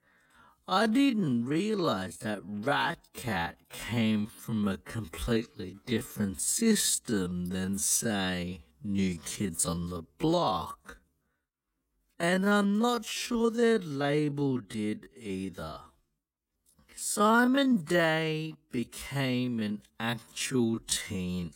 I didn't realise that Ratcat came from a completely different system than, say, New Kids on the Block. And I'm not sure their label did either. Simon Day became an actual teen